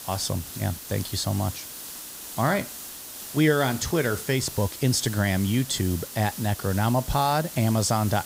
Awesome. Yeah. Thank you so much. All right. We are on Twitter, Facebook, Instagram, YouTube at Necronomapod,